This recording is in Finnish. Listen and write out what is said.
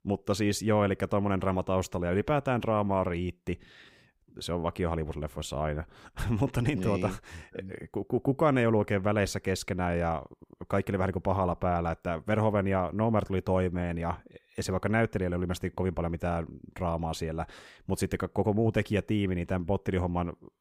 mutta siis joo, eli tuommoinen draama taustalla, ja ylipäätään draamaa riitti se on vakio aina, mutta niin, niin tuota, kukaan ei ollut oikein väleissä keskenään ja kaikki oli vähän niin kuin pahalla päällä, että Verhoven ja Noomer tuli toimeen ja, ja se vaikka näyttelijälle oli mielestäni kovin paljon mitään draamaa siellä, mutta sitten koko muu tekijätiimi niin tämän bottilihomman äh,